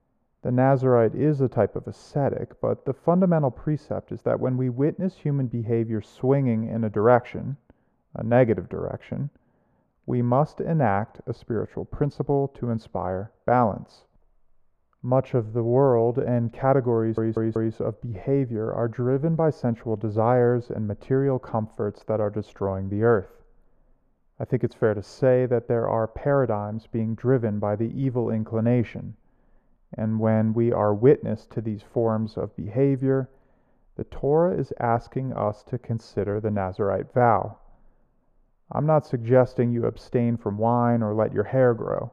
The Nazarite is a type of ascetic, but the fundamental precept is that when we witness human behavior swinging in a direction, a negative direction, we must enact a spiritual principle to inspire balance. Much of the world and categories of behavior are driven by sensual desires and material comforts that are destroying the earth. I think it's fair to say that there are paradigms being driven by the evil inclination. And when we are witness to these forms of behavior, the Torah is asking us to consider the Nazarite vow. I'm not suggesting you abstain from wine or let your hair grow,